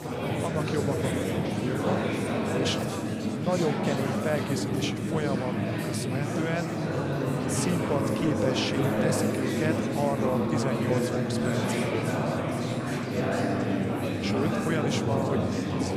Vannak jobbak, vannak kevésbé jobbak, és egy nagyon kemény felkészítési folyamatnak köszönhetően színpad képessé teszik őket arra a 18-20 percre. Sőt, olyan is van, hogy tehát ez